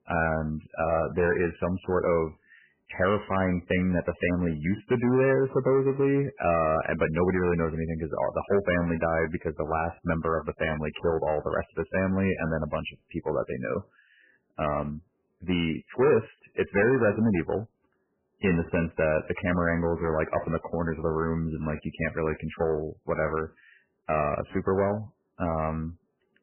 and uh there is some sort of terrifying thing that the family used to do there supposedly uh but nobody really knows anything cuz the whole family died because the last member of the family killed all the rest of his family and then a bunch of people that they knew um the twist, it's very Resident Evil in the sense that the camera angles are like up in the corners of the rooms and like you can't really control whatever uh, super well. Um,